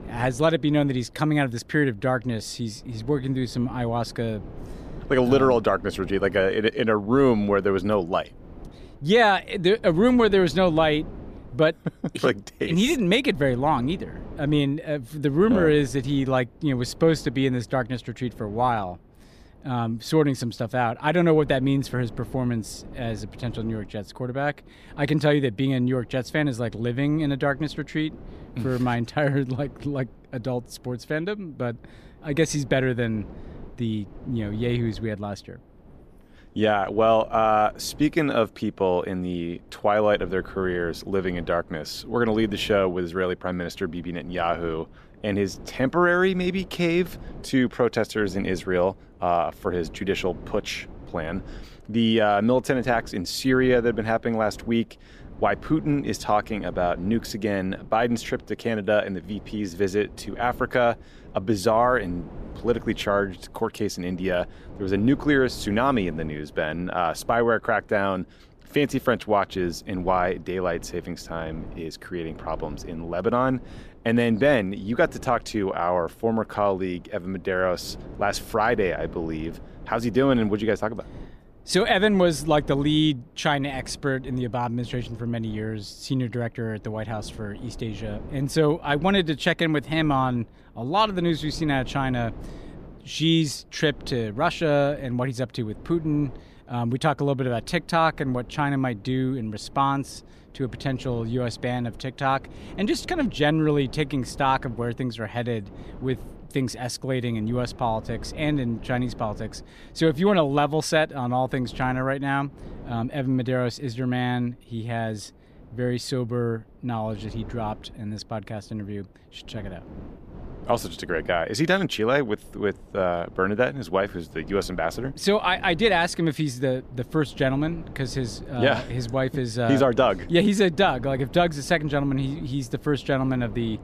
has let it be known that he's coming out of this period of darkness. He's, he's working through some ayahuasca. Like a um, literal darkness, Rajiv, like a, in, in a room where there was no light. Yeah, the, a room where there was no light. But like and he didn't make it very long either. I mean, uh, the rumor oh. is that he like, you know, was supposed to be in this darkness retreat for a while, um, sorting some stuff out. I don't know what that means for his performance as a potential New York Jets quarterback. I can tell you that being a New York Jets fan is like living in a darkness retreat for my entire like, like adult sports fandom. But I guess he's better than the, you know, Yehus we had last year. Yeah, well, uh, speaking of people in the twilight of their careers living in darkness, we're going to lead the show with Israeli Prime Minister Bibi Netanyahu and his temporary, maybe, cave to protesters in Israel uh, for his judicial putsch plan. The uh, militant attacks in Syria that have been happening last week, why Putin is talking about nukes again, Biden's trip to Canada and the VP's visit to Africa, a bizarre and Politically charged court case in India. There was a nuclear tsunami in the news, Ben. Uh, spyware crackdown, fancy French watches, and why daylight savings time is creating problems in Lebanon. And then, Ben, you got to talk to our former colleague, Evan Maderos last Friday, I believe. How's he doing, and what'd you guys talk about? So, Evan was like the lead China expert in the Obama administration for many years, senior director at the White House for East Asia. And so, I wanted to check in with him on a lot of the news we've seen out of China. Xi's trip to Russia and what he's up to with Putin. Um, we talk a little bit about TikTok and what China might do in response to a potential U.S. ban of TikTok, and just kind of generally taking stock of where things are headed with things escalating in U.S. politics and in Chinese politics. So, if you want to level set on all things China right now, um, Evan Medeiros is your man. He has very sober knowledge that he dropped in this podcast interview. You should check it out. Also, just a great guy. Is he down in Chile with, with uh, Bernadette and his wife, who's the U.S. ambassador? So, I, I did ask him if he's the, the first gentleman because his, uh, yeah. his wife is. Uh, he's our Doug. Yeah, he's a Doug. Like, if Doug's the second gentleman, he, he's the first gentleman of the